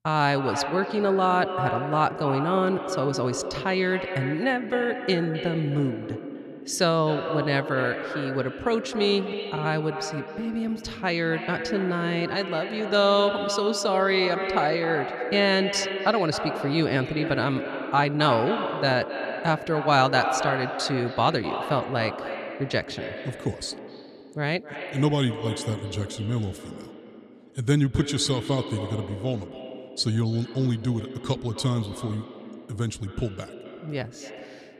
I was working a lot, had a lot going on, so I was always tired and never in the mood. So, whenever he would approach me, I would say, Baby, I'm tired. Not tonight. I love you, though. I'm so sorry. I'm tired. And I don't want to speak for you, Anthony, but I'm, I know that after a while that started to bother you. It felt like rejection. Of course. Right? And nobody likes that rejection, male or female. And then you put yourself out there. You got to be vulnerable. So, you'll only do it a couple of times before you eventually pull back. Yes.